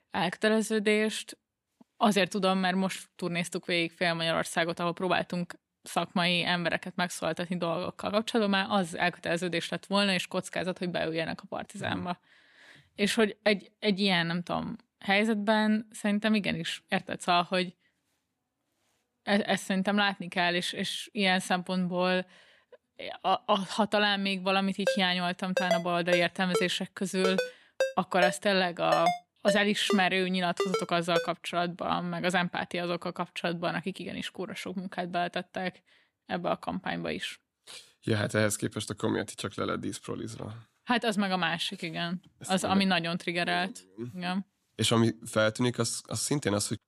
elköteleződést, azért tudom, mert most turnéztuk végig fél Magyarországot, ahol próbáltunk szakmai embereket megszólaltatni dolgokkal kapcsolatban, az elköteleződés lett volna, és kockázat, hogy beüljenek a partizánba. Mm. És hogy egy, egy, ilyen, nem tudom, helyzetben szerintem igenis érted szóval, hogy e- ezt szerintem látni kell, és, és ilyen szempontból ha talán még valamit így hiányoltam talán a baloldali értelmezések közül, akkor az tényleg a, az elismerő nyilatkozatok azzal kapcsolatban, meg az empátia azokkal kapcsolatban, akik igenis kórosok munkát beletettek ebbe a kampányba is. Ja, hát ehhez képest a community csak le legyen Hát az meg a másik, igen. Az, ami nagyon triggerelt. Én. igen. És ami feltűnik, az, az szintén az, hogy